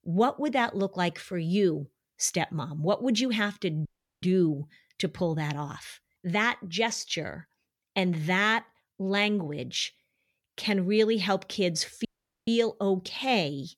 What would that look like for you, stepmom? What would you have to do to pull that off? That gesture and that language can really help kids feel okay